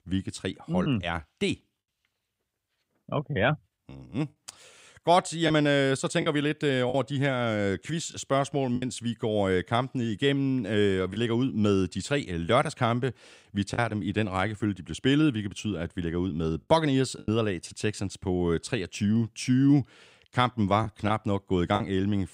Hvilke tre hold mm. er det? Okay, ja. mm-hmm. Godt, jamen øh, så tænker vi lidt øh, over de her quizspørgsmål, spørgsmål mens vi går øh, kampen igennem, øh, og vi lægger ud med de tre lørdagskampe. Vi tager dem i den rækkefølge, de blev spillet, kan betyder, at vi lægger ud med Buccaneers nederlag til Texans på øh, 23-20. Kampen var knap nok gået i gang, Elming,